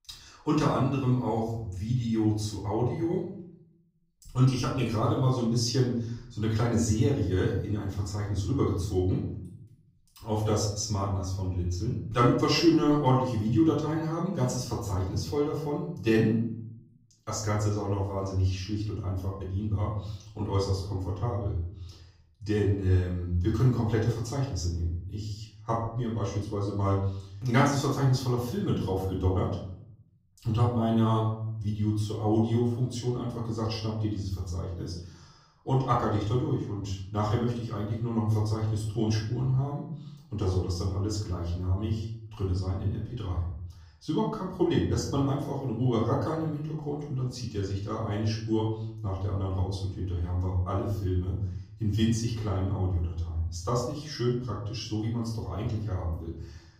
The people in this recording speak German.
unter anderem auch Video zu Audio. Und ich habe mir gerade mal so ein bisschen, so eine kleine Serie in ein Verzeichnis rübergezogen auf das Smart von Blinzeln, damit wir schöne ordentliche Videodateien haben, ganzes Verzeichnis voll davon. Denn das Ganze ist auch noch wahnsinnig schlicht und einfach bedienbar und äußerst komfortabel. Denn ähm, wir können komplette Verzeichnisse nehmen. Ich habe mir beispielsweise mal ein ganzes Verzeichnis voller Filme drauf gedonnert und habe meiner... Video zur Audio-Funktion einfach gesagt: Schnapp dir dieses Verzeichnis und acker dich da durch. Und nachher möchte ich eigentlich nur noch ein Verzeichnis Tonspuren haben und da soll das dann alles gleichnamig drin sein in MP3. Ist überhaupt kein Problem. Lässt man einfach in Ruhe rackern im Hintergrund und dann zieht er sich da eine Spur nach der anderen raus und hinterher haben wir alle Filme in winzig kleinen Audiodateien. Ist das nicht schön praktisch, so wie man es doch eigentlich haben will?